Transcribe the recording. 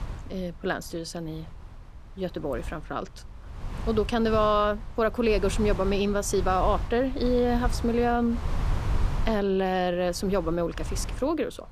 på Länsstyrelsen i Göteborg framför allt. Och Då kan det vara våra kollegor som jobbar med invasiva arter i havsmiljön eller som jobbar med olika fiskefrågor. Och så.